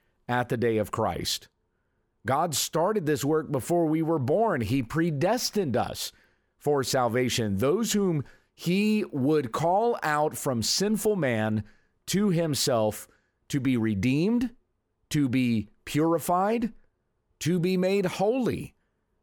at the day of Christ. God started this work before we were born. He predestined us for salvation. Those whom he would call out from sinful man to himself to be redeemed, to be purified, to be made holy,